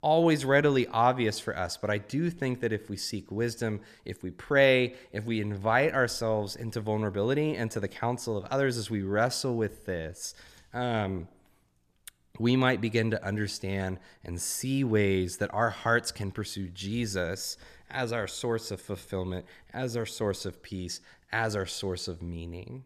Always readily obvious for us, but I do think that if we seek wisdom, if we pray, if we invite ourselves into vulnerability and to the counsel of others as we wrestle with this, um, we might begin to understand and see ways that our hearts can pursue Jesus as our source of fulfillment, as our source of peace, as our source of meaning.